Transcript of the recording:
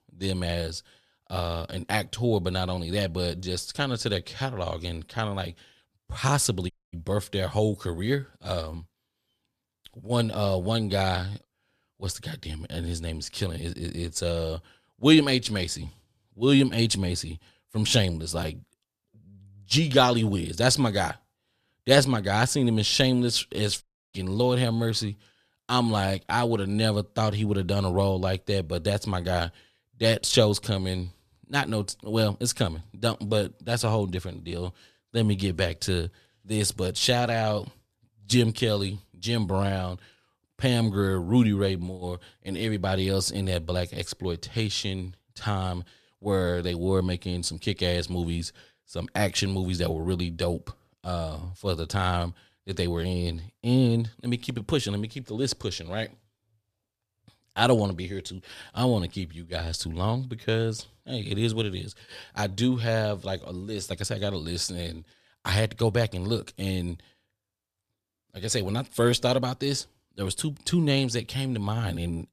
them as uh an actor but not only that but just kind of to their catalog and kind of like possibly rebirth their whole career. Um one uh one guy what's the goddamn and his name is killing it, it, it's uh William H. Macy. William H. Macy from Shameless. Like G Golly Wiz. That's my guy. That's my guy. I seen him in Shameless as and Lord have mercy. I'm like, I would have never thought he would have done a role like that, but that's my guy. That show's coming. Not no t- well, it's coming. Don't, but that's a whole different deal. Let me get back to this. But shout out Jim Kelly, Jim Brown. Pam Grier, Rudy Ray Moore, and everybody else in that black exploitation time, where they were making some kick-ass movies, some action movies that were really dope, uh, for the time that they were in. And let me keep it pushing. Let me keep the list pushing. Right. I don't want to be here too. I want to keep you guys too long because hey, it is what it is. I do have like a list. Like I said, I got a list, and I had to go back and look. And like I said, when I first thought about this. There was two two names that came to mind and,